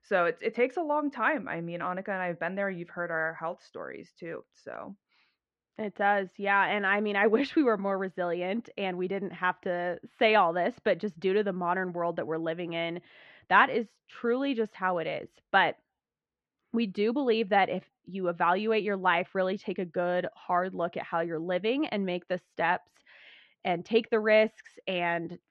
So it, it takes a long time. I mean, Annika and I have been there. You've heard our health stories too. So it does. Yeah, and I mean, I wish we were more resilient and we didn't have to say all this, but just due to the modern world that we're living in, that is truly just how it is. But we do believe that if you evaluate your life, really take a good, hard look at how you're living and make the steps and take the risks and